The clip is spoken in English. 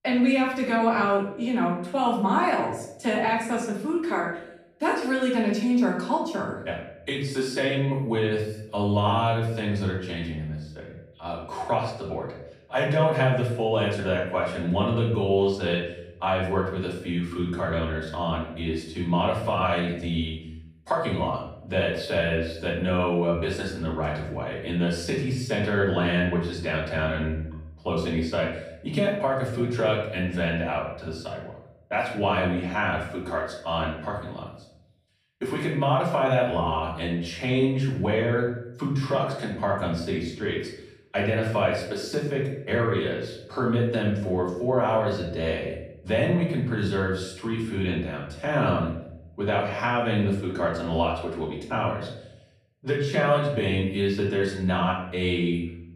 and we have to go out, you know, 12 miles to access a food cart, that's really going to change our culture. Yeah it's the same with a lot of things that are changing in this city uh, across the board i don't have the full answer to that question one of the goals that i've worked with a few food cart owners on is to modify the parking lot that says that no uh, business in the right of way in the city center land which is downtown and close in east side you can't park a food truck and vend out to the sidewalk that's why we have food carts on parking lots if we can modify that law and change where food trucks can park on city streets, identify specific areas, permit them for four hours a day, then we can preserve street food in downtown without having the food carts on the lots, which will be towers. The challenge being is that there's not a